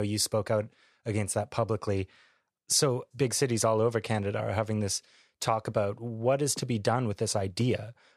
you spoke out against that publicly. So big cities all over Canada are having this talk about what is to be done with this idea